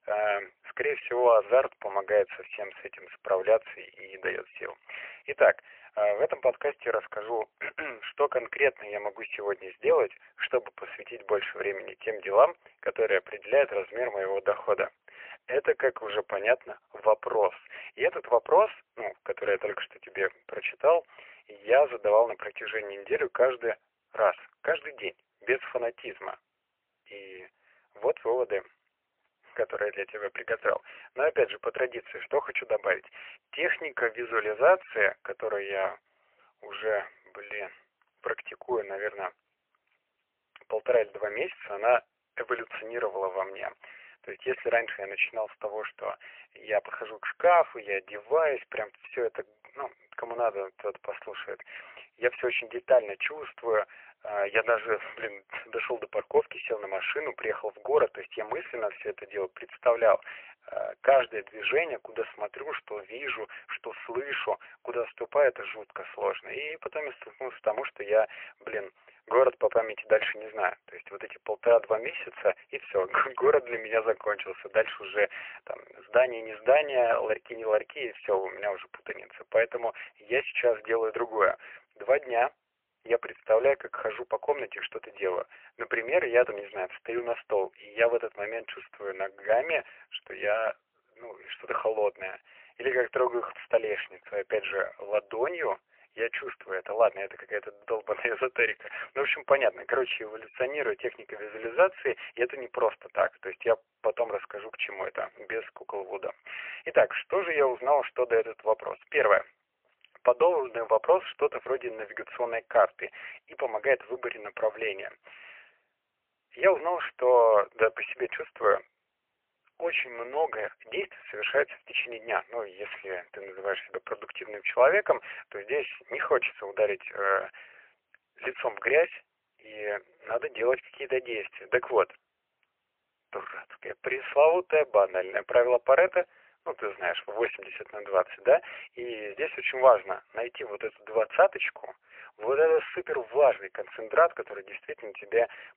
Скорее всего, азарт помогает со всем с этим справляться и дает сил. Итак, в этом подкасте я расскажу, что конкретно я могу сегодня сделать, чтобы посвятить больше времени тем делам, которые определяют размер моего дохода. Это, как уже понятно, вопрос. И этот вопрос, ну, который я только что тебе прочитал, я задавал на протяжении недели каждая. Раз. Каждый день, без фанатизма. И вот выводы, которые я для тебя приготовил. Но опять же, по традиции, что хочу добавить. Техника визуализации, которую я уже, блин, практикую, наверное, полтора или два месяца, она эволюционировала во мне. То есть если раньше я начинал с того, что я подхожу к шкафу, я одеваюсь, прям все это, ну, кому надо, тот послушает. Я все очень детально чувствую. Я даже, блин, дошел до парковки, сел на машину, приехал в город. То есть я мысленно все это делал, представлял каждое движение, куда смотрю, что вижу, что слышу, куда ступаю, это жутко сложно. И потом я столкнулся с тому, что я, блин, город по памяти дальше не знаю. То есть вот эти полтора-два месяца, и все, город для меня закончился кончился. Дальше уже там здание-не здание, здание ларьки-не ларьки, и все, у меня уже путаница. Поэтому я сейчас делаю другое. Два дня я представляю, как хожу по комнате и что-то делаю. Например, я там, не знаю, встаю на стол, и я в этот момент чувствую ногами, что я, ну, что-то холодное. Или как трогаю столешницу, и опять же, ладонью, я чувствую это. Ладно, это какая-то долбанная эзотерика. Ну, в общем, понятно. Короче, эволюционирую техника визуализации, и это не просто так. То есть я Потом расскажу, к чему это, без кукол Вуда. Итак, что же я узнал, что до этот вопрос? Первое. Подобный вопрос что-то вроде навигационной карты и помогает в выборе направления. Я узнал, что, да, по себе чувствую, очень много действий совершается в течение дня. Ну, если ты называешь себя продуктивным человеком, то здесь не хочется ударить э, лицом в грязь и надо делать какие-то действия. Так вот. Дурацкое, пресловутое, банальное правило Паретта. Ну, ты знаешь, 80 на 20, да? И здесь очень важно найти вот эту двадцаточку, вот этот суперважный концентрат, который действительно тебе